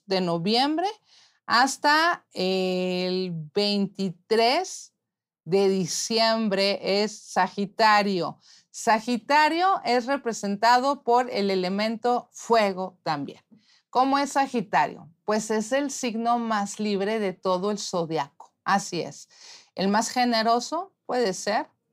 de noviembre hasta el 23 de diciembre, es Sagitario. Sagitario es representado por el elemento fuego también. ¿Cómo es Sagitario? Pues es el signo más libre de todo el zodiaco. Así es. El más generoso puede ser,